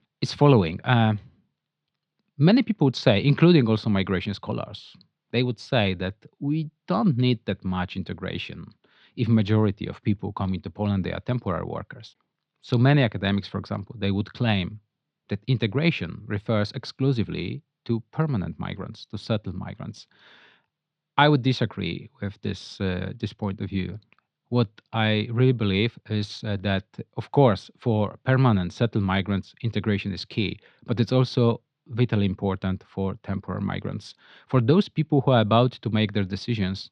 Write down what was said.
is following uh, many people would say including also migration scholars they would say that we don't need that much integration if majority of people come into poland they are temporary workers so many academics for example they would claim that integration refers exclusively to permanent migrants, to settled migrants. I would disagree with this, uh, this point of view. What I really believe is uh, that, of course, for permanent settled migrants, integration is key, but it's also vitally important for temporary migrants. For those people who are about to make their decisions,